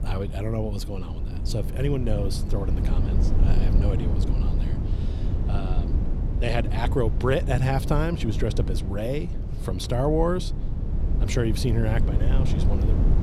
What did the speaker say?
I, would, I don't know what was going on with that. So if anyone knows, throw it in the comments. I have no idea what was going on there. Um, they had acro Britt at halftime. She was dressed up as Ray from Star Wars. I'm sure you've seen her act by now. She's one of the